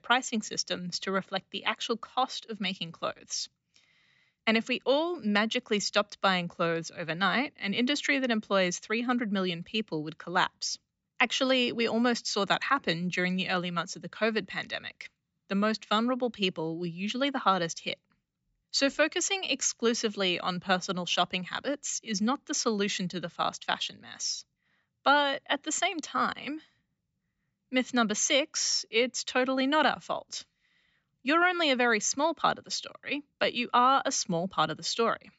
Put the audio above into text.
pricing systems to reflect the actual cost of making clothes. And if we all magically stopped buying clothes overnight, an industry that employs 300 million people would collapse. Actually, we almost saw that happen during the early months of the COVID pandemic. The most vulnerable people were usually the hardest hit. So, focusing exclusively on personal shopping habits is not the solution to the fast fashion mess. But at the same time, myth number six it's totally not our fault. You're only a very small part of the story, but you are a small part of the story.